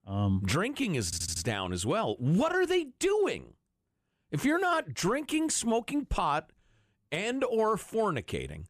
Um, Drinking is down as well. What are they doing? if you're not drinking smoking pot and or fornicating